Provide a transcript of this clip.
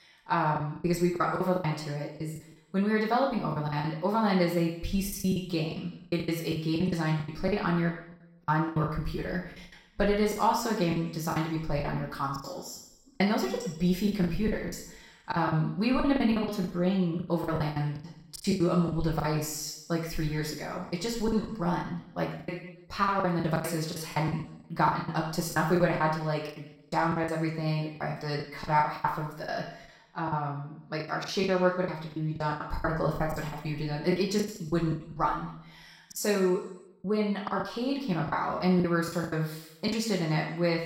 um, because we brought overland to it is when we were developing overland overland is a pc game it is a game designed to be played on your on your computer but it is also a game designed to be played on your consoles and those are just beefy computers. Um, we wouldn't have been able to bring Overland to a mobile device like three years ago. It just wouldn't run. Like the power and the devices just hadn't gotten up to snuff. We would have had to like down res everything. We'd probably have to cut out half of the, um, like our shader work would have to be redone. Our particle effects would have to be redone. Like it just wouldn't run. So when Arcade came about and we were sort of interested in it